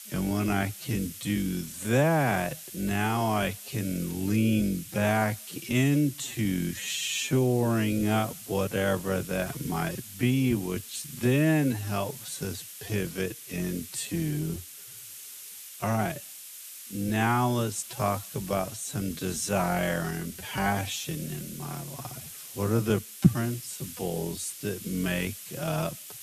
And when I can do that, now I can lean back into shoring up whatever that might be, which then helps us pivot into, all right, now let's talk about some desire and passion in my life. What are the principles that make up